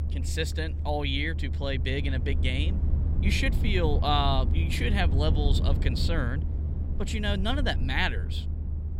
consistent all year to play big in a big game. you should feel uh, you should have levels of concern, but you know none of that matters